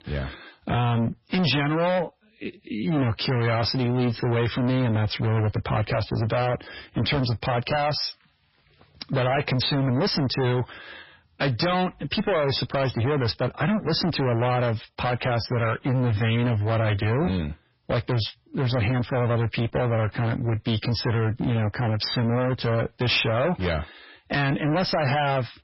Yeah. Um, in general, you know, curiosity leads the way for me, and that's really what the podcast is about. In terms of podcasts that I consume and listen to. I don't people are always surprised to hear this but I don't listen to a lot of podcasts that are in the vein of what I do. Mm. Like there's there's a handful of other people that are kind of would be considered, you know, kind of similar to this show. Yeah. And unless I have